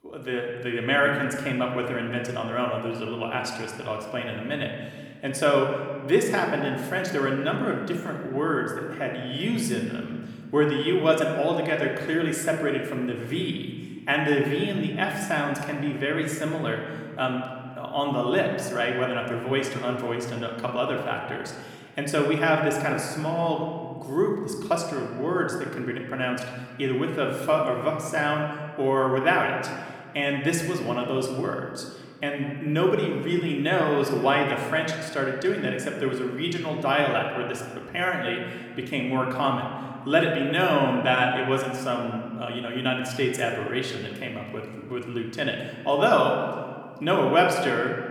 the the Americans came up with or invented on their own. There's a little asterisk that I'll explain in a minute. And so, this happened in French. There were a number of different words that had U's in them where the U wasn't altogether clearly separated from the V. And the V and the F sounds can be very similar. Um, on the lips right whether or not they're voiced or unvoiced and a couple other factors and so we have this kind of small group this cluster of words that can be pronounced either with a or v sound or without it and this was one of those words and nobody really knows why the french started doing that except there was a regional dialect where this apparently became more common let it be known that it wasn't some uh, you know united states aberration that came up with with lieutenant although Noah Webster,